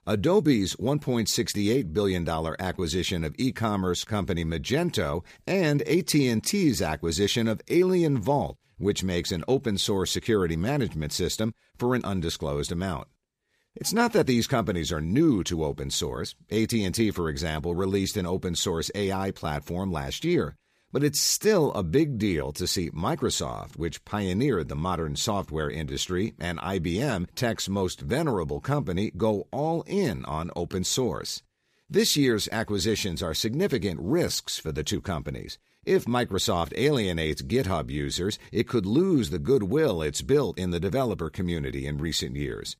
Adobe's $1.68 billion acquisition of e-commerce company Magento, and AT&T's acquisition of Alien Vault, which makes an open source security management system for an undisclosed amount. It's not that these companies are new to open source. AT&T, for example, released an open source AI platform last year. But it's still a big deal to see Microsoft, which pioneered the modern software industry, and IBM, tech's most venerable company, go all in on open source. This year's acquisitions are significant risks for the two companies. If Microsoft alienates GitHub users, it could lose the goodwill it's built in the developer community in recent years.